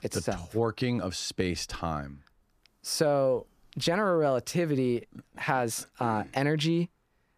It's the torquing of space time. So general relativity has uh, energy